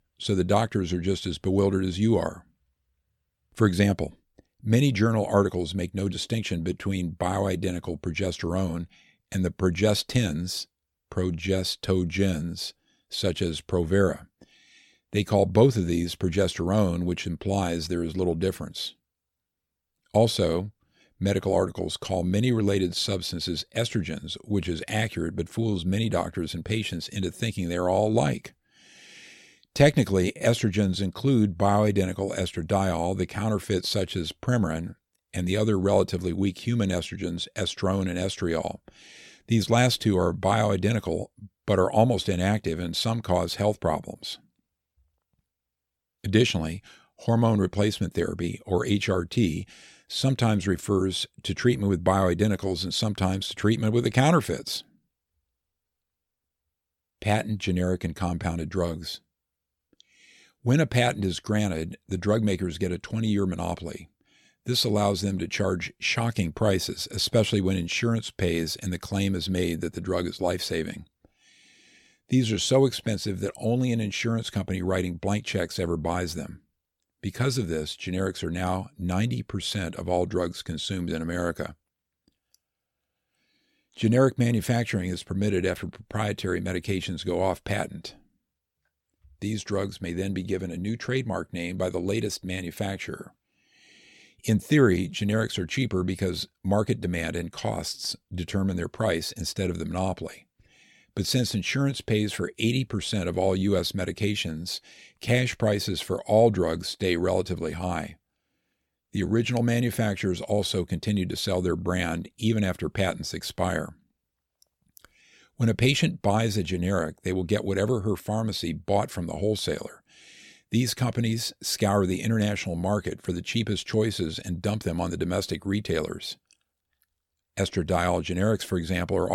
so the doctors are just as bewildered as you are. For example, many journal articles make no distinction between bioidentical progesterone. And the progestins, progestogens, such as Provera. They call both of these progesterone, which implies there is little difference. Also, medical articles call many related substances estrogens, which is accurate but fools many doctors and patients into thinking they are all alike. Technically, estrogens include bioidentical estradiol, the counterfeit such as Premarin. And the other relatively weak human estrogens, estrone and estriol. These last two are bioidentical but are almost inactive and some cause health problems. Additionally, hormone replacement therapy, or HRT, sometimes refers to treatment with bioidenticals and sometimes to treatment with the counterfeits. Patent generic and compounded drugs. When a patent is granted, the drug makers get a 20 year monopoly. This allows them to charge shocking prices, especially when insurance pays and the claim is made that the drug is life saving. These are so expensive that only an insurance company writing blank checks ever buys them. Because of this, generics are now 90% of all drugs consumed in America. Generic manufacturing is permitted after proprietary medications go off patent. These drugs may then be given a new trademark name by the latest manufacturer. In theory, generics are cheaper because market demand and costs determine their price instead of the monopoly. But since insurance pays for 80% of all U.S. medications, cash prices for all drugs stay relatively high. The original manufacturers also continue to sell their brand even after patents expire. When a patient buys a generic, they will get whatever her pharmacy bought from the wholesaler. These companies scour the international market for the cheapest choices and dump them on the domestic retailers. Estradiol generics, for example, are